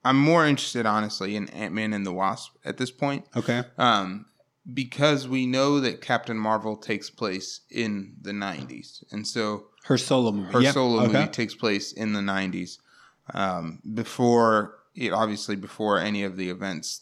I'm more interested, honestly, in Ant Man and the Wasp at this point. Okay, um, because we know that Captain Marvel takes place in the '90s, and so her solo movie, her yep. solo okay. movie, takes place in the '90s um, before. It obviously, before any of the events